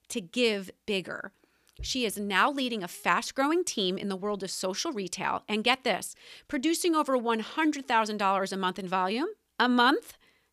to give bigger. She is now leading a fast-growing team in the world of social retail, and get this: producing over one hundred thousand dollars a month in volume—a